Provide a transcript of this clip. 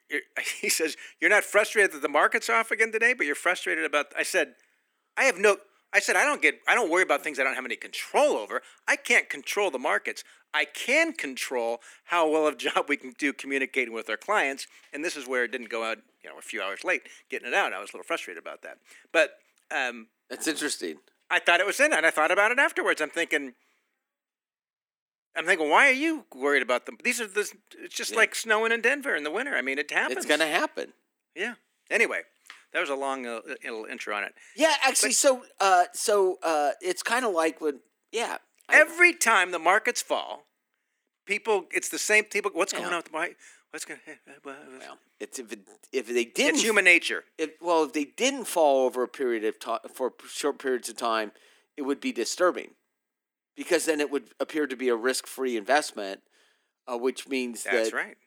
he says y- you're, you're, he says you're not frustrated that the market's off again today, but you're frustrated about th-. I said I have no I said I don't get I don't worry about things I don't have any control over. I can't control the markets. I can control how well of a job we can do communicating with our clients. And this is where it didn't go out, you know, a few hours late getting it out. I was a little frustrated about that. But um, that's interesting. I thought it was in, and I thought about it afterwards. I'm thinking, I'm thinking, why are you worried about them? These are the. It's just yeah. like snowing in Denver in the winter. I mean, it happens. It's gonna happen. Yeah. Anyway. That was a long little uh, intro on it. Yeah, actually. But, so uh, so uh, it's kind of like when. Yeah. Every I, time the markets fall, people, it's the same. People, what's going know. on with the market? What's going uh, well, it on? Well, it's if, it, if they didn't. It's human nature. If Well, if they didn't fall over a period of time, for short periods of time, it would be disturbing because then it would appear to be a risk free investment, uh, which means That's that right.